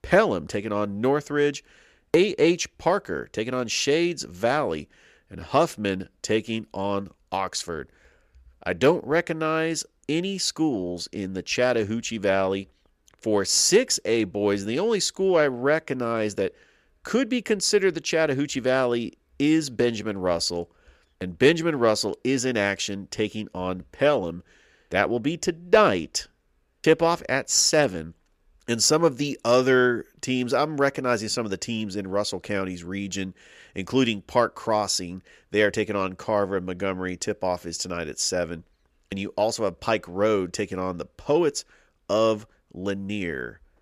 Pelham taking on Northridge, A.H. Parker taking on Shades Valley, and Huffman taking on Oxford. I don't recognize any schools in the Chattahoochee Valley for 6A boys and the only school i recognize that could be considered the Chattahoochee Valley is Benjamin Russell and Benjamin Russell is in action taking on Pelham that will be tonight tip off at 7 and some of the other teams i'm recognizing some of the teams in Russell County's region including Park Crossing they are taking on Carver and Montgomery tip off is tonight at 7 and you also have pike road taking on the poets of lanier